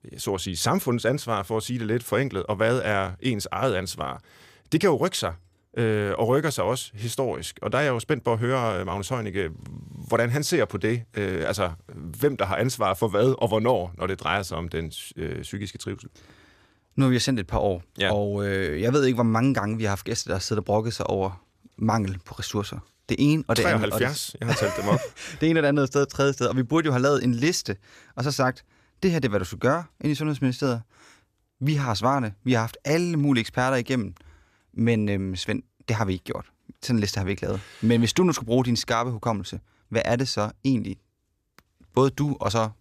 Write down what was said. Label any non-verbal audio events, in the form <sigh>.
så at sige, samfundets ansvar, for at sige det lidt forenklet, og hvad er ens eget ansvar, det kan jo rykke sig og rykker sig også historisk. Og der er jeg jo spændt på at høre Magnus Heunicke, hvordan han ser på det. Altså, hvem der har ansvar for hvad og hvornår, når det drejer sig om den psykiske trivsel. Nu har vi jo sendt et par år. Ja. Og øh, jeg ved ikke hvor mange gange vi har haft gæster der sidder og brokker sig over mangel på ressourcer. Det ene og det 73, andet, og det, jeg har talt dem op. <laughs> det ene eller andet sted tredje sted, og vi burde jo have lavet en liste, og så sagt, det her det er hvad du skal gøre ind i sundhedsministeriet. Vi har svaret. Vi har haft alle mulige eksperter igennem. Men øh, Svend, det har vi ikke gjort. Sådan en liste har vi ikke lavet. Men hvis du nu skal bruge din skarpe hukommelse, hvad er det så egentlig både du og så